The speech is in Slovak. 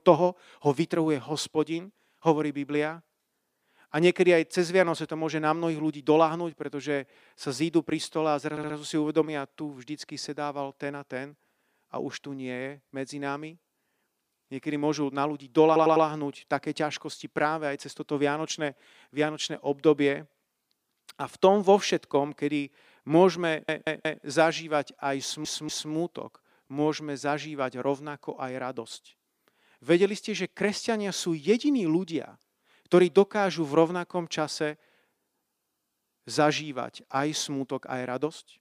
toho ho vytrhuje hospodin, hovorí Biblia. A niekedy aj cez Vianoce to môže na mnohých ľudí dolahnúť, pretože sa zídu pri stole a zrazu si uvedomia, tu vždycky sedával ten a ten a už tu nie je medzi nami. Niekedy môžu na ľudí dolahnúť také ťažkosti práve aj cez toto vianočné, vianočné obdobie. A v tom vo všetkom, kedy môžeme zažívať aj smútok, môžeme zažívať rovnako aj radosť. Vedeli ste, že kresťania sú jediní ľudia, ktorí dokážu v rovnakom čase zažívať aj smutok, aj radosť.